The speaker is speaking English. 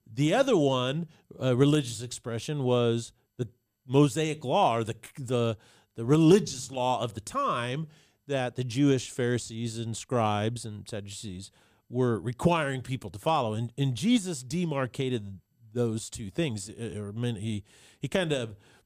The other one, a religious expression, was the Mosaic Law or the the the religious law of the time that the Jewish Pharisees and Scribes and Sadducees were requiring people to follow. And, and Jesus demarcated those two things, or he he kind of uh,